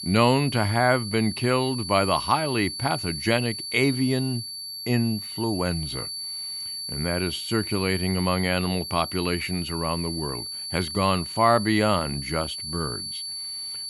known to have been killed by the highly pathogenic avian influenza. and that is circulating among animal populations around the world, has gone far beyond just birds.